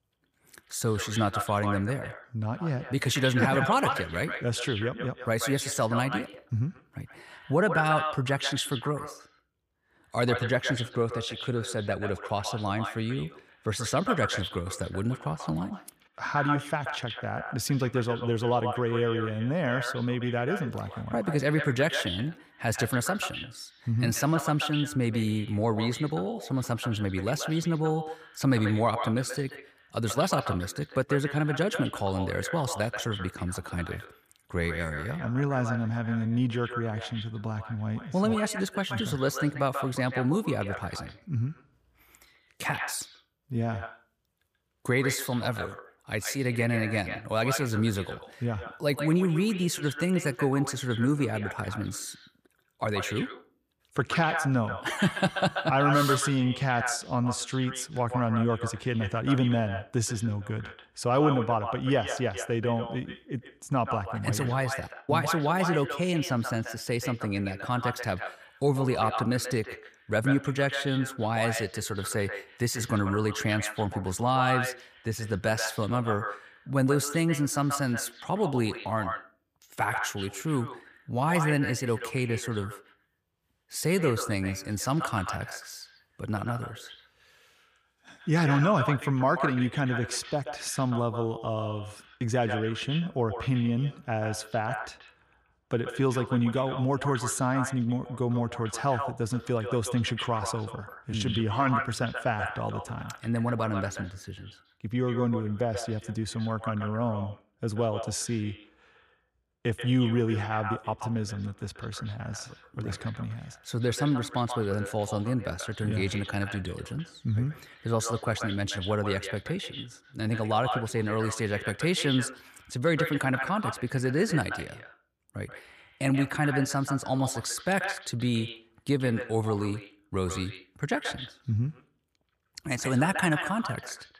so she's not defrauding them there not yet because she doesn't have a product yet right that's true yep yep right so you have to sell an idea mm-hmm. right what about projections for growth are there projections of growth that she could have said that would have crossed the line for you versus some projections of growth that wouldn't have crossed the line how do you fact check that? it seems like there's a, there's a lot of gray area in there, so maybe that isn't black and white. right? because every projection has different assumptions. Mm-hmm. and some assumptions may be more reasonable, some assumptions may be less reasonable, some may be more optimistic, others less optimistic. but there's a kind of a judgment call in there as well. so that sort of becomes a kind of gray area. i'm realizing i'm having a knee-jerk reaction to the black and white. So. well, let me ask you this question, okay. too. so let's think about, for example, movie advertising. Mm-hmm. cats. yeah. greatest film ever. I'd see it again and again. Well, I guess it was a musical. Yeah. Like when you read these sort of things that go into sort of movie advertisements, are they true? For cats, no. I remember seeing cats on the streets walking around New York as a kid, and I thought, even then, this is no good. So I wouldn't have bought it. But yes, yes, they don't. It's not black and white. And so, it. why is that? Why? So why is it okay, in some sense, to say something in that context, have overly optimistic revenue projections? Why is it to sort of say this is going to really transform people's lives? This is the best film ever? When those things, in some sense, probably aren't factually true, why then is it okay to sort of? Say those things in some contexts, but not in others? Yeah, I don't know. I think from marketing, you kind of expect some level of exaggeration or opinion as fact. But it feels like when you go more towards the science and you more, go more towards health, it doesn't feel like those things should cross over. It mm-hmm. should be 100% fact all the time. And then what about investment decisions? If you are going to invest, you have to do some work on your own as well to see. If you really have the optimism that this person has or right. this company has, so there's some responsibility that then falls on the investor to engage yeah. in a kind of due diligence. Right? Mm-hmm. There's also the question that you mentioned of what are the expectations. And I think a lot of people say in early stage expectations, it's a very different kind of context because it is an idea, right? And we kind of in some sense almost expect to be given overly rosy projections. Mm-hmm. And so in that kind of context,